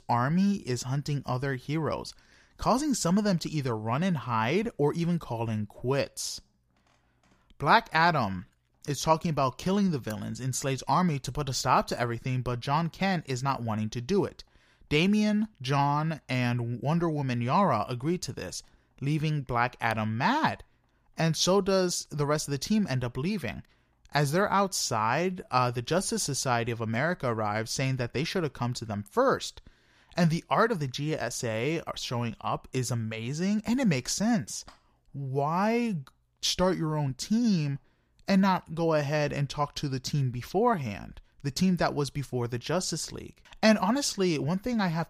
army is hunting other heroes, causing some of them to either run and hide or even call in quits. Black Adam is talking about killing the villains in Slade's army to put a stop to everything, but John Kent is not wanting to do it damian, john, and wonder woman yara agree to this, leaving black adam mad. and so does the rest of the team end up leaving. as they're outside, uh, the justice society of america arrives, saying that they should have come to them first. and the art of the gsa showing up is amazing, and it makes sense. why start your own team and not go ahead and talk to the team beforehand? The team that was before the Justice League. And honestly, one thing I